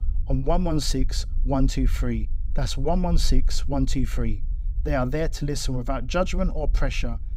On 116 123. That's 116123. 123. They are there to listen without judgment or pressure.